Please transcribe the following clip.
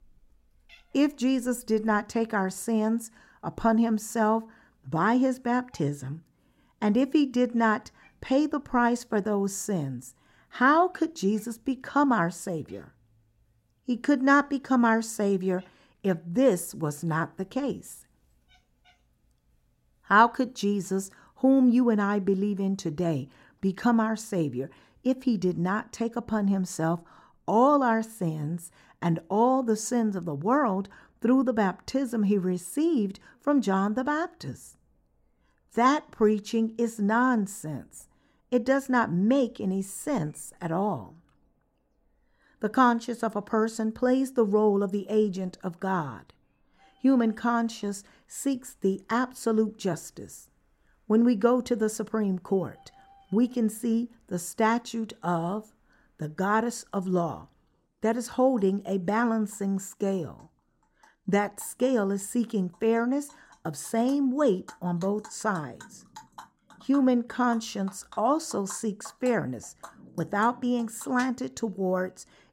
If Jesus did not take our sins, Upon himself by his baptism, and if he did not pay the price for those sins, how could Jesus become our Savior? He could not become our Savior if this was not the case. How could Jesus, whom you and I believe in today, become our Savior if he did not take upon himself all our sins and all the sins of the world? Through the baptism he received from John the Baptist. That preaching is nonsense. It does not make any sense at all. The conscience of a person plays the role of the agent of God. Human conscience seeks the absolute justice. When we go to the Supreme Court, we can see the statute of the Goddess of Law that is holding a balancing scale that scale is seeking fairness of same weight on both sides human conscience also seeks fairness without being slanted towards